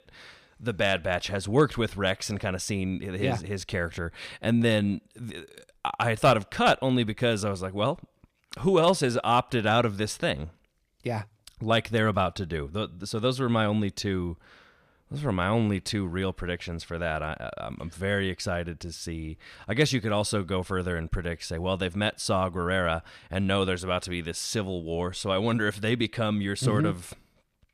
the Bad Batch has worked with Rex and kind of seen his yeah. his, his character, and then th- I thought of Cut only because I was like, "Well, who else has opted out of this thing?" Yeah, like they're about to do. Th- th- so those were my only two. Those were my only two real predictions for that. I, I'm, I'm very excited to see. I guess you could also go further and predict say, "Well, they've met Saw Guerrera, and know there's about to be this civil war." So I wonder if they become your sort mm-hmm. of